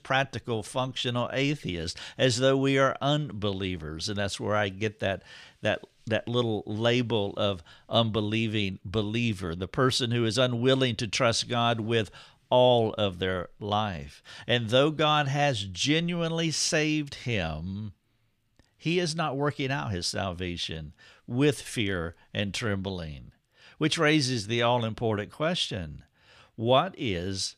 practical, functional atheists, as though we are unbelievers. And that's where I get that, that, that little label of unbelieving believer, the person who is unwilling to trust God with all of their life. And though God has genuinely saved him, he is not working out his salvation with fear and trembling, which raises the all important question what is